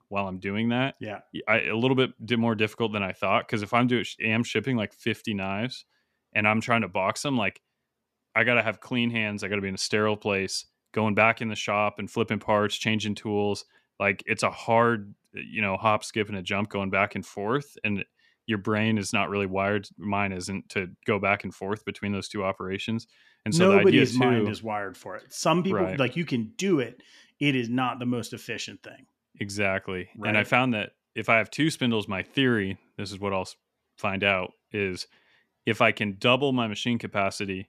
while I'm doing that. Yeah, a little bit more difficult than I thought because if I'm doing am shipping like 50 knives, and I'm trying to box them, like I gotta have clean hands. I gotta be in a sterile place. Going back in the shop and flipping parts, changing tools, like it's a hard you know hop, skip, and a jump going back and forth and. Your brain is not really wired. Mine isn't to go back and forth between those two operations, and so nobody's the idea is mind to, is wired for it. Some people right. like you can do it. It is not the most efficient thing. Exactly, right. and I found that if I have two spindles, my theory, this is what I'll find out, is if I can double my machine capacity,